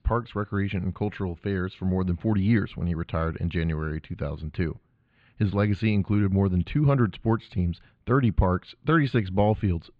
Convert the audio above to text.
Parks, Recreation, and Cultural Affairs for more than 40 years when he retired in January 2002. His legacy included more than 200 sports teams, 30 parks, 36 ball fields,